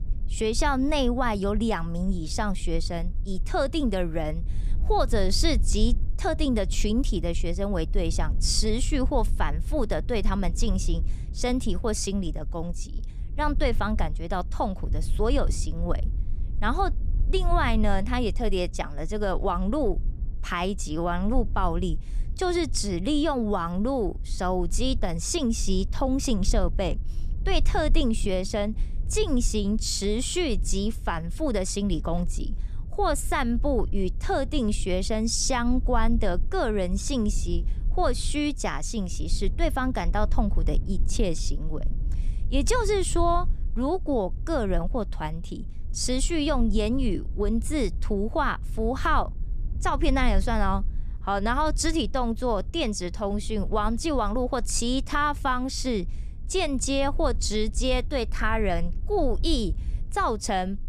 学校内外有两名以上学生，以特定的人或者是及特定的群体的学生为对象，持续或反复的对他们进行身体或心理的攻击，让对方感觉到痛苦的所有行为。然后另外呢，他也特别讲了这个网络。排挤、网路暴力，就是指利用网路、手机等信息通信设备，对特定学生进行持续及反复的心理攻击，或散布与特定学生相关的个人信息或虚假信息，使对方感到痛苦的一切行为。也就是说，如果个人或团体持续用言语、文字、图画、符号，照片那也算哦。好，然后肢体动作、电子通讯、网际网络或其他方式，间接或直接对他人故意造成